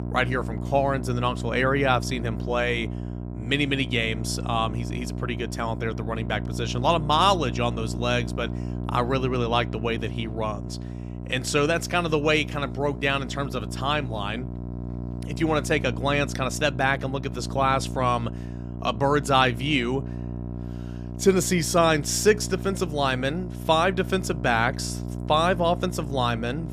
right here from Carnes in the Knoxville area. I've seen him play many, many games. Um, he's, he's a pretty good talent there at the running back position. A lot of mileage on those legs, but I really, really like the way that he runs. And so that's kind of the way it kind of broke down in terms of a timeline if you want to take a glance kind of step back and look at this class from a bird's eye view tennessee signed six defensive linemen five defensive backs five offensive linemen